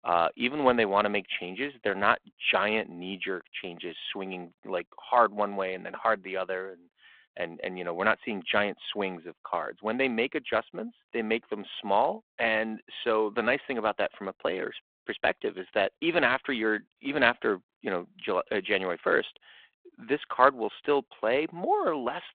Uh, even when they want to make changes, they're not giant knee jerk changes swinging like hard one way and then hard the other. and... And, and you know we're not seeing giant swings of cards when they make adjustments they make them small and so the nice thing about that from a player's perspective is that even after you even after you know July, uh, January 1st this card will still play more or less